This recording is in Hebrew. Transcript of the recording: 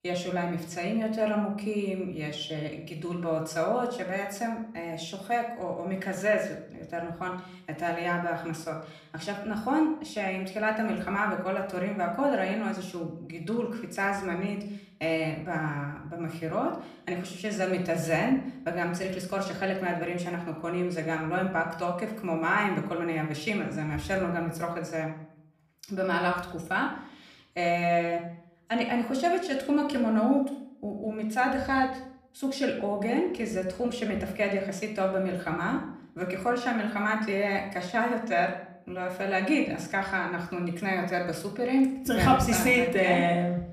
יש אולי מבצעים יותר עמוקים, יש uh, גידול בהוצאות שבעצם uh, שוחק או, או מקזז, יותר נכון, את העלייה בהכנסות. עכשיו, נכון שעם תחילת המלחמה וכל התורים והכול, ראינו איזשהו גידול, קפיצה זמנית uh, במכירות. אני חושבת שזה מתאזן, וגם צריך לזכור שחלק מהדברים שאנחנו קונים זה גם לא אמפקט עוקף, כמו מים וכל מיני יבשים, זה מאפשר לנו גם לצרוך את זה במהלך תקופה. Uh, אני, אני חושבת שתחום הקמעונאות הוא, הוא מצד אחד סוג של עוגן, כי זה תחום שמתפקד יחסית טוב במלחמה, וככל שהמלחמה תהיה קשה יותר, לא יפה להגיד, אז ככה אנחנו נקנה יותר בסופרים. צריכה בסיסית. לזה, אה, כן. אה,